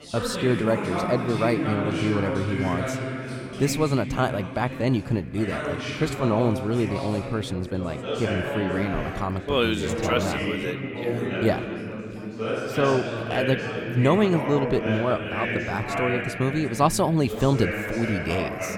obscure directors, Edgar Wright being able to do whatever he wants. This wasn't a time, like, back then you couldn't do that. Like, Christopher Nolan's really the only person who's been, like, given free reign on a comic book. Well, he was movie just until trusted with it, yeah. Yeah. So, like, knowing a little bit more about the backstory of this movie, it was also only filmed in 40 days,